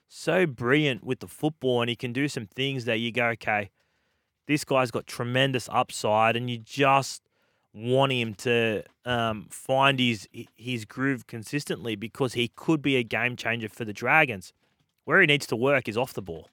so brilliant with the football and he can do some things that you go, okay, this guy's got tremendous upside and you just want him to um, find his his groove consistently because he could be a game changer for the dragons. Where he needs to work is off the ball. Uh,